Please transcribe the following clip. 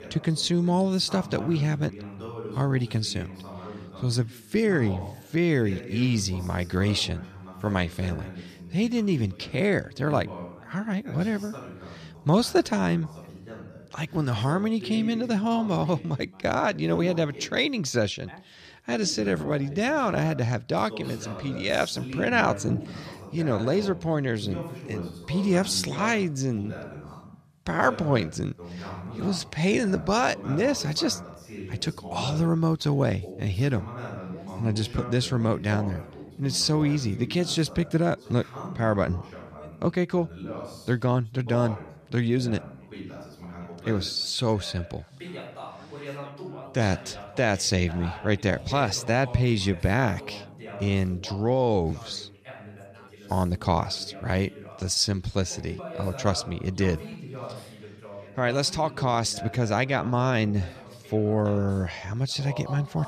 To consume all of the stuff that we haven't already consumed, so it was a very, very easy migration for my family. They didn't even care; they're like, "All right, whatever, Most of the time, like when the harmony came into the home, oh my God, you know we had to have a training session. I had to sit everybody down. I had to have documents and PDFs and printouts and you know laser pointers and and pdf slides and powerpoints and it was pain in the butt, and this I just—I took all the remotes away and I hit them, and I just put this remote down there, and it's so easy. The kids just picked it up. Look, power button. Okay, cool. They're gone. They're done. They're using it. It was so simple. That—that that saved me right there. Plus, that pays you back in droves on the cost. Right? The simplicity. Oh, trust me, it did. All right, let's talk cost because I got mine for how much did I get mine for?